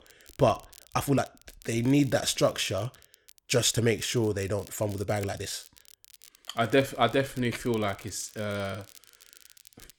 but I feel like they need that structure just to make sure they don't fumble the bag like this. I def, I definitely feel like it's.